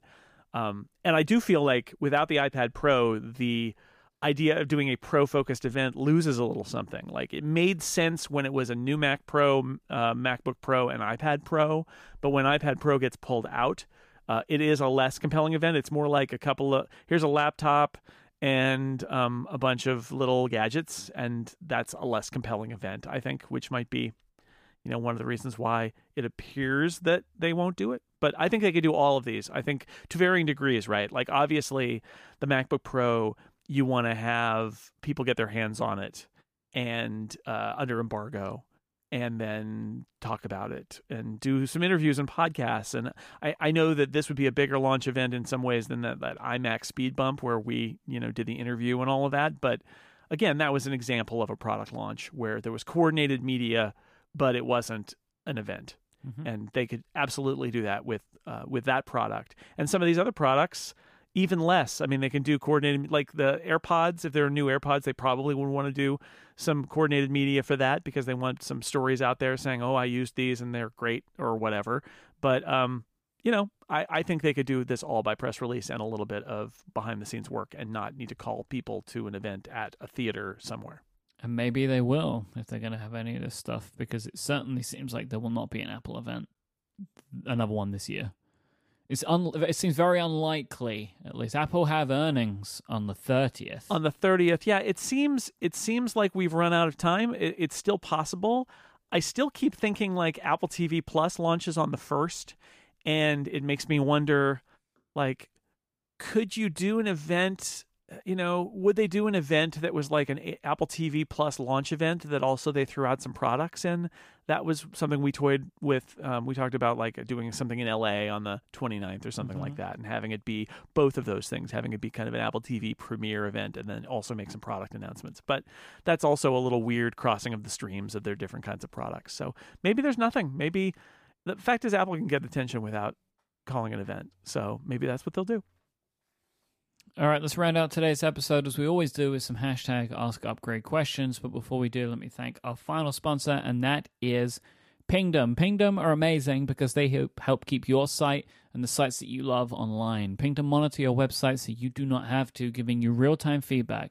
Um, and I do feel like without the iPad Pro, the idea of doing a pro-focused event loses a little something like it made sense when it was a new mac pro uh, macbook pro and ipad pro but when ipad pro gets pulled out uh, it is a less compelling event it's more like a couple of here's a laptop and um, a bunch of little gadgets and that's a less compelling event i think which might be you know one of the reasons why it appears that they won't do it but i think they could do all of these i think to varying degrees right like obviously the macbook pro you want to have people get their hands on it and uh, under embargo and then talk about it and do some interviews and podcasts. And I, I know that this would be a bigger launch event in some ways than that, that IMAX speed bump where we you know did the interview and all of that. But again, that was an example of a product launch where there was coordinated media, but it wasn't an event. Mm-hmm. And they could absolutely do that with, uh, with that product. And some of these other products, even less. I mean, they can do coordinated like the AirPods. If there are new AirPods, they probably would want to do some coordinated media for that because they want some stories out there saying, "Oh, I used these and they're great," or whatever. But um you know, I, I think they could do this all by press release and a little bit of behind-the-scenes work, and not need to call people to an event at a theater somewhere. And maybe they will if they're going to have any of this stuff, because it certainly seems like there will not be an Apple event, another one this year. It's un- it seems very unlikely at least apple have earnings on the 30th on the 30th yeah it seems it seems like we've run out of time it, it's still possible i still keep thinking like apple tv plus launches on the 1st and it makes me wonder like could you do an event you know, would they do an event that was like an a- Apple TV Plus launch event that also they threw out some products in? That was something we toyed with. Um, we talked about like doing something in LA on the 29th or something mm-hmm. like that and having it be both of those things, having it be kind of an Apple TV premiere event and then also make some product announcements. But that's also a little weird crossing of the streams of their different kinds of products. So maybe there's nothing. Maybe the fact is, Apple can get attention without calling an event. So maybe that's what they'll do. All right, let's round out today's episode as we always do with some hashtag Ask Upgrade questions. But before we do, let me thank our final sponsor, and that is Pingdom. Pingdom are amazing because they help keep your site and the sites that you love online. Pingdom monitor your website so you do not have to, giving you real-time